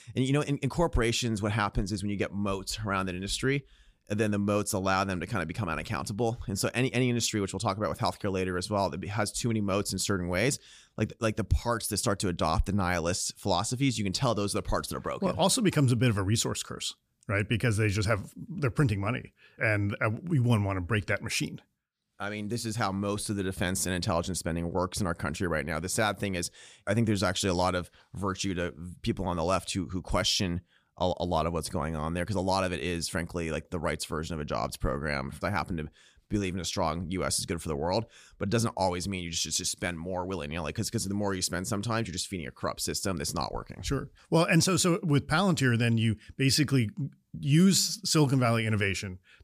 and you know in, in corporations what happens is when you get moats around that industry and then the moats allow them to kind of become unaccountable. And so, any any industry, which we'll talk about with healthcare later as well, that has too many moats in certain ways, like, like the parts that start to adopt the nihilist philosophies, you can tell those are the parts that are broken. Well, yeah. it also becomes a bit of a resource curse, right? Because they just have, they're printing money and we wouldn't want to break that machine. I mean, this is how most of the defense and intelligence spending works in our country right now. The sad thing is, I think there's actually a lot of virtue to people on the left who, who question a lot of what's going on there because a lot of it is frankly like the rights version of a jobs program if i happen to believe in a strong us is good for the world but it doesn't always mean you just just spend more willingly you know because the more you spend sometimes you're just feeding a corrupt system that's not working sure well and so so with palantir then you basically Use Silicon Valley innovation